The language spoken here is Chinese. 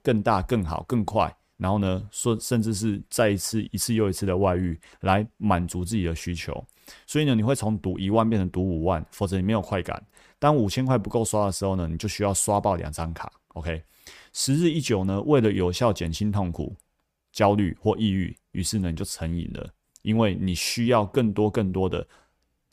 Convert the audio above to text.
更大、更好、更快。然后呢，说甚至是再一次一次又一次的外遇来满足自己的需求。所以呢，你会从赌一万变成赌五万，否则你没有快感。当五千块不够刷的时候呢，你就需要刷爆两张卡。OK，时日一久呢，为了有效减轻痛苦。焦虑或抑郁，于是呢你就成瘾了，因为你需要更多更多的